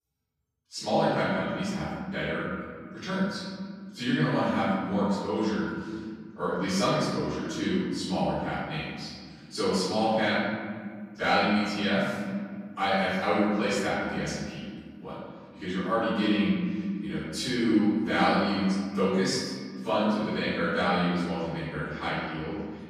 smaller cap companies have better returns so you're going to want to have more exposure or at least some exposure to smaller cap names so a small cap value etf i, I, I would replace that with the s&p one because you're already getting you know two value focused funds with the vanguard value as well as the vanguard high yield